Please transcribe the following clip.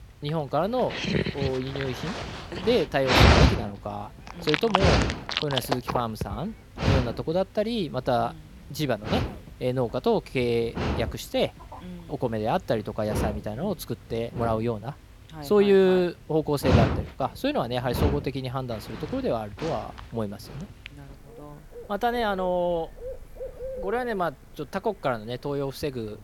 日本からの輸入品で対応するべきなのかそれともこういうのは鈴木ファームさんのようなとこだったりまた地場のね農家と契約してお米であったりとか野菜みたいなのを作ってもらうような。はいはいはい、そういう方向性であったりとかそういうのはねやはり総合的に判断するるとところではあるとはあ思いますよねなるほどまたねあのこれはねまあちょっと他国からのね投与を防ぐ